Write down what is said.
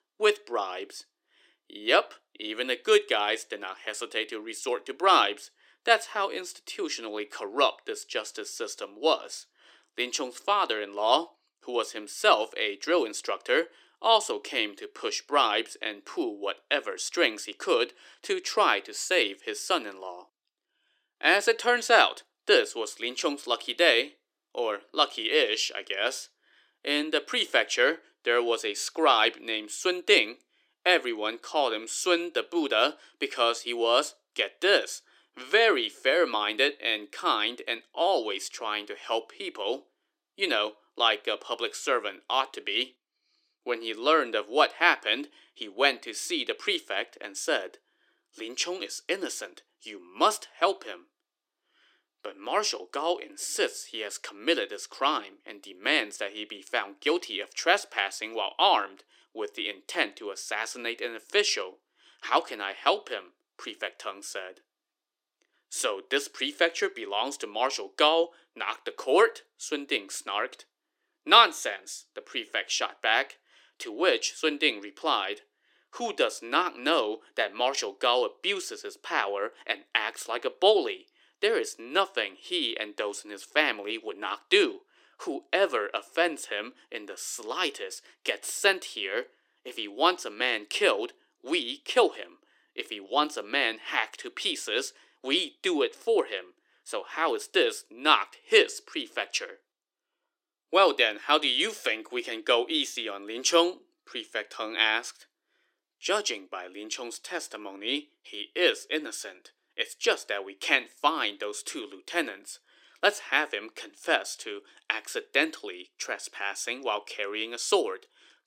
with bribes. Yup. Even the good guys did not hesitate to resort to bribes. That's how institutionally corrupt this justice system was. Lin Chung's father in law, who was himself a drill instructor, also came to push bribes and pull whatever strings he could to try to save his son in law. As it turns out, this was Lin Chung's lucky day. Or lucky ish, I guess. In the prefecture, there was a scribe named Sun Ding. Everyone called him Sun the Buddha because he was, get this, very fair-minded and kind and always trying to help people. You know, like a public servant ought to be. When he learned of what happened, he went to see the prefect and said, "Lin Chong is innocent. you must help him. But Marshal Gao insists he has committed this crime and demands that he be found guilty of trespassing while armed. With the intent to assassinate an official. How can I help him? Prefect Tung said. So this prefecture belongs to Marshal Gao, knock the court? Sun Ding snarked. Nonsense, the prefect shot back. To which Sun Ding replied, Who does not know that Marshal Gao abuses his power and acts like a bully? There is nothing he and those in his family would not do. Whoever offends him in the slightest gets sent here. If he wants a man killed, we kill him. If he wants a man hacked to pieces, we do it for him. So, how is this not his prefecture? Well, then, how do you think we can go easy on Lin Chung? Prefect Hung asked. Judging by Lin Chung's testimony, he is innocent. It's just that we can't find those two lieutenants. Let's have him confess to accidentally trespassing while carrying a sword,